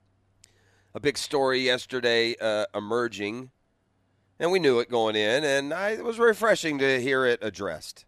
A big story yesterday uh, emerging and we knew it going in, and I, it was refreshing to hear it addressed.